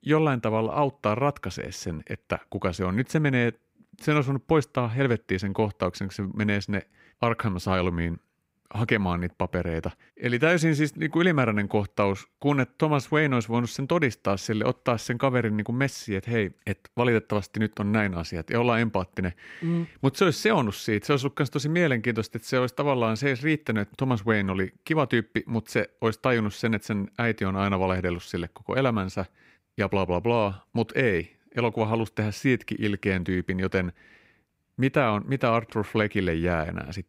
jollain tavalla auttaa ratkaisee sen, että kuka se on. Nyt se menee, sen olisi voinut poistaa helvettiin sen kohtauksen, kun se menee sinne Arkham Asylumiin hakemaan niitä papereita. Eli täysin siis niin kuin ylimääräinen kohtaus, kun että Thomas Wayne olisi voinut sen todistaa sille, ottaa sen kaverin niin messi, että hei, että valitettavasti nyt on näin asiat ja ollaan empaattinen. Mm. Mutta se olisi seonnut siitä, se olisi sukkannut tosi mielenkiintoista, että se olisi tavallaan se olisi riittänyt, että Thomas Wayne oli kiva tyyppi, mutta se olisi tajunnut sen, että sen äiti on aina valehdellut sille koko elämänsä ja bla bla bla. Mutta ei, elokuva halusi tehdä siitäkin ilkeän tyypin, joten mitä, on, mitä Arthur Fleckille jää enää